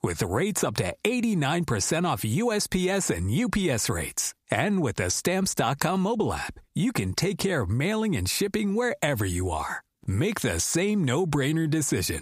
with rates up to 89% off USPS and UPS rates. And with the stamps.com mobile app, you can take care of mailing and shipping wherever you are. Make the same no-brainer